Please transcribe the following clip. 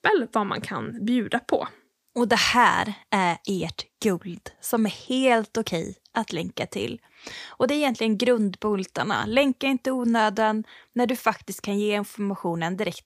vad man kan bjuda på. Och det här är ert guld som är helt okej okay att länka till. Och det är egentligen grundbultarna. Länka inte onöden onödan när du faktiskt kan ge informationen